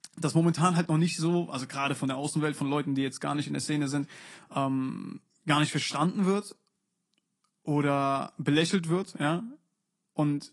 das momentan halt noch nicht so, also gerade von der Außenwelt, von Leuten, die jetzt gar nicht in der Szene sind, ähm, gar nicht verstanden wird oder belächelt wird, ja. Und